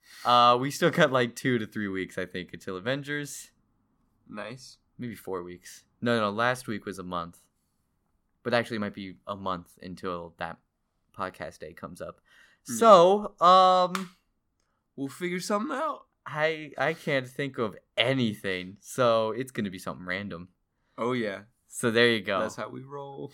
Uh we still got like 2 to 3 weeks I think until Avengers. Nice. Maybe 4 weeks. No, no, no last week was a month. But actually it might be a month until that podcast day comes up. So, um, we'll figure something out. I I can't think of anything, so it's gonna be something random. Oh yeah. So there you go. That's how we roll.